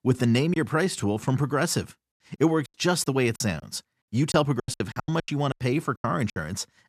with the Name Your Price tool from Progressive. It works just the way it sounds. You tell Progressive how much you want to pay for car insurance,